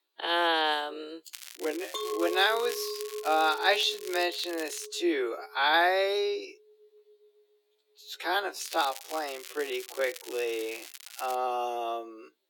when when I was, uh, I should mention this too. I just kind of stopped playing pretty quickly. Um,